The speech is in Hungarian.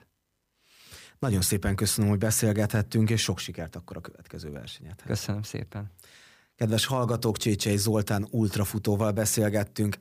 Nagyon szépen köszönöm, hogy beszélgethettünk, és sok sikert akkor a következő versenyet. Köszönöm szépen. Kedves hallgatók, Csécsei Zoltán ultrafutóval beszélgettünk.